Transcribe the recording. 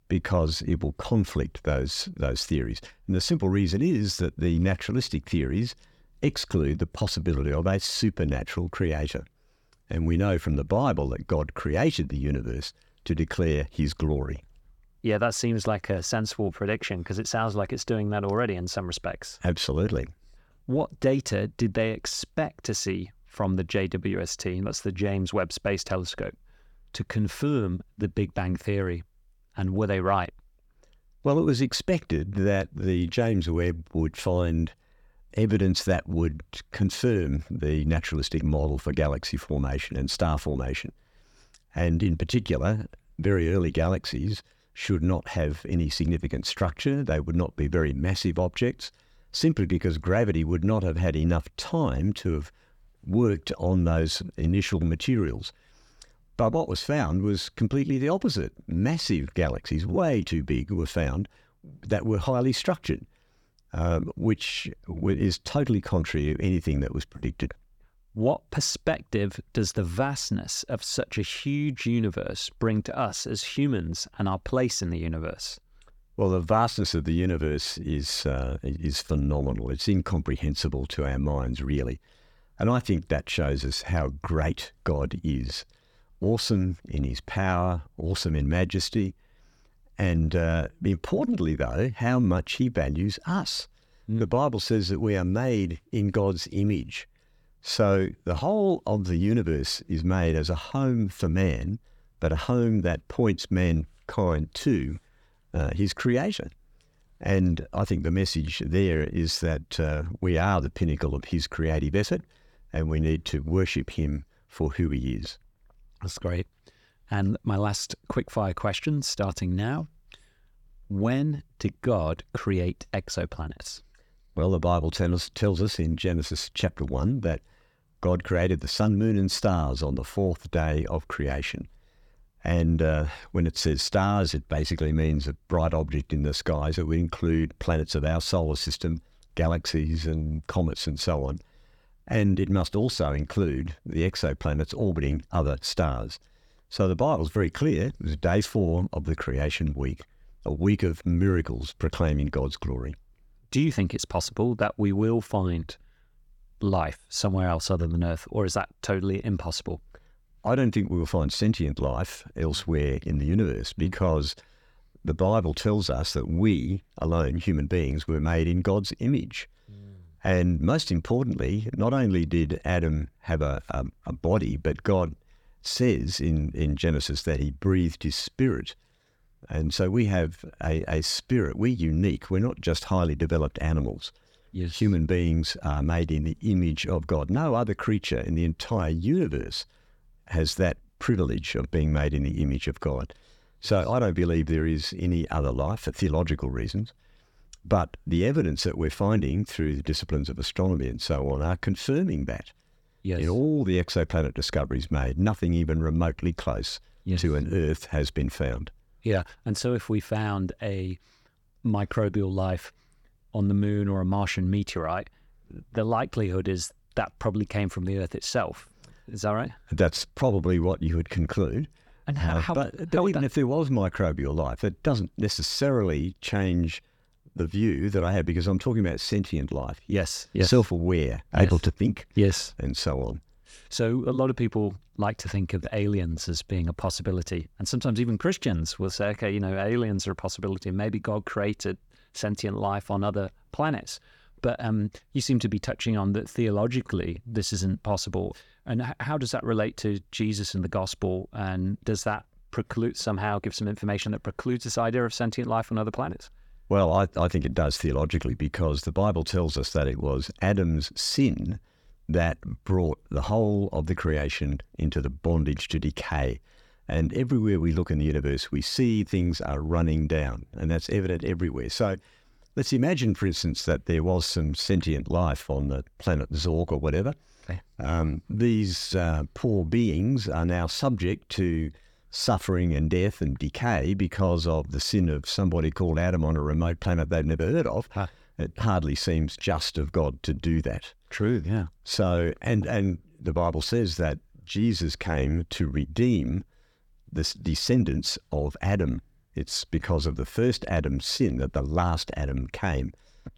because it will conflict those, those theories. And the simple reason is that the naturalistic theories exclude the possibility of a supernatural creator. And we know from the Bible that God created the universe to declare his glory. Yeah, that seems like a sensible prediction because it sounds like it's doing that already in some respects. Absolutely. What data did they expect to see from the JWST, and that's the James Webb Space Telescope, to confirm the Big Bang Theory? And were they right? Well, it was expected that the James Webb would find. Evidence that would confirm the naturalistic model for galaxy formation and star formation. And in particular, very early galaxies should not have any significant structure. They would not be very massive objects, simply because gravity would not have had enough time to have worked on those initial materials. But what was found was completely the opposite massive galaxies, way too big, were found that were highly structured. Um, which is totally contrary to anything that was predicted. What perspective does the vastness of such a huge universe bring to us as humans and our place in the universe? Well, the vastness of the universe is, uh, is phenomenal. It's incomprehensible to our minds, really. And I think that shows us how great God is awesome in his power, awesome in majesty. And uh, importantly, though, how much he values us. Mm. The Bible says that we are made in God's image. So the whole of the universe is made as a home for man, but a home that points mankind to uh, his creator. And I think the message there is that uh, we are the pinnacle of his creative effort and we need to worship him for who he is. That's great. And my last quick fire question starting now. When did God create exoplanets? Well, the Bible tells us in Genesis chapter 1 that God created the sun, moon, and stars on the fourth day of creation. And uh, when it says stars, it basically means a bright object in the skies so that would include planets of our solar system, galaxies, and comets, and so on. And it must also include the exoplanets orbiting other stars. So, the Bible is very clear. It was day four of the creation week, a week of miracles proclaiming God's glory. Do you think it's possible that we will find life somewhere else other than Earth, or is that totally impossible? I don't think we'll find sentient life elsewhere in the universe because mm-hmm. the Bible tells us that we alone, human beings, were made in God's image. Mm. And most importantly, not only did Adam have a, a, a body, but God. Says in, in Genesis that he breathed his spirit. And so we have a, a spirit. We're unique. We're not just highly developed animals. Yes. Human beings are made in the image of God. No other creature in the entire universe has that privilege of being made in the image of God. So yes. I don't believe there is any other life for theological reasons. But the evidence that we're finding through the disciplines of astronomy and so on are confirming that. Yes. In all the exoplanet discoveries made, nothing even remotely close yes. to an Earth has been found. Yeah, and so if we found a microbial life on the Moon or a Martian meteorite, the likelihood is that probably came from the Earth itself. Is that right? That's probably what you would conclude. And how, uh, how, But how, even that, if there was microbial life, it doesn't necessarily change. The view that I have because I'm talking about sentient life, yes, yes. self aware, yes. able to think, yes, and so on. So, a lot of people like to think of aliens as being a possibility, and sometimes even Christians will say, Okay, you know, aliens are a possibility, and maybe God created sentient life on other planets. But um, you seem to be touching on that theologically, this isn't possible. And how does that relate to Jesus and the gospel? And does that preclude somehow, give some information that precludes this idea of sentient life on other planets? Well, I, I think it does theologically because the Bible tells us that it was Adam's sin that brought the whole of the creation into the bondage to decay. And everywhere we look in the universe, we see things are running down, and that's evident everywhere. So let's imagine, for instance, that there was some sentient life on the planet Zork or whatever. Um, these uh, poor beings are now subject to suffering and death and decay because of the sin of somebody called adam on a remote planet they've never heard of huh. it hardly seems just of god to do that true yeah so and and the bible says that jesus came to redeem the descendants of adam it's because of the first adam's sin that the last adam came